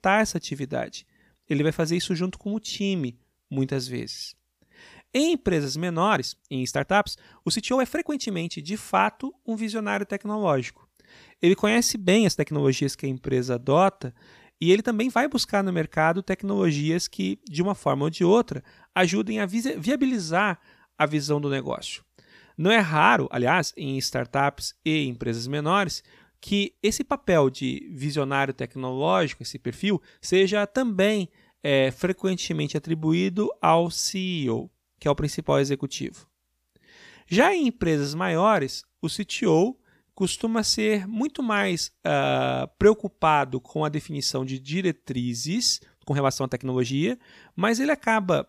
essa atividade. Ele vai fazer isso junto com o time, muitas vezes. Em empresas menores, em startups, o CTO é frequentemente, de fato, um visionário tecnológico. Ele conhece bem as tecnologias que a empresa adota e ele também vai buscar no mercado tecnologias que, de uma forma ou de outra, ajudem a viabilizar a visão do negócio. Não é raro, aliás, em startups e empresas menores, que esse papel de visionário tecnológico, esse perfil, seja também é, frequentemente atribuído ao CEO. Que é o principal executivo. Já em empresas maiores, o CTO costuma ser muito mais uh, preocupado com a definição de diretrizes com relação à tecnologia, mas ele acaba